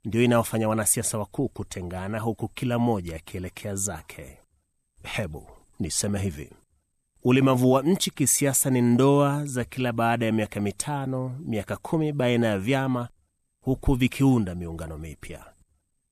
ndiyo inayofanya wanasiasa wakuu kutengana huku kila moja yakielekea zake hebu niseme hivi ulimavu wa nchi kisiasa ni ndoa za kila baada ya miaka mitano miaka 1 baina ya vyama huku vikiunda miungano mipya